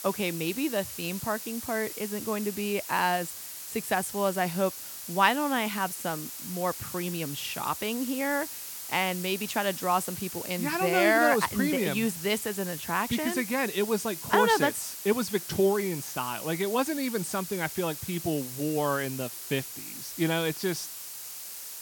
okay, maybe the theme parking part isn't going to be as successful as I hope. Why don't I have some more premium shopping here and maybe try to draw some people in yeah, there and use this as an attraction? Because again, it was like corsets. Know, that's, it was Victorian style. Like it wasn't even something I feel like people wore in the 50s. You know, it's just,